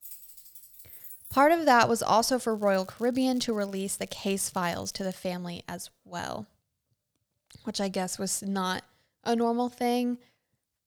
Part of that was also for Royal Caribbean to release the case files to the family as well, which I guess was not a normal thing